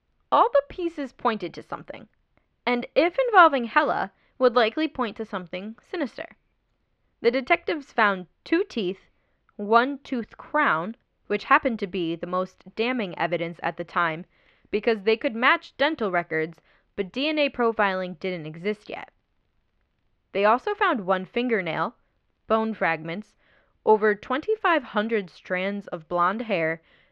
All the pieces pointed to something, and if involving Hella, would likely point to something sinister. The detectives found two teeth, one tooth crown, which happened to be the most damning evidence at the time, because they could match dental records. But dna profiling didn't exist yet they also found one fingernail bone fragments over 2500 strands of blonde hair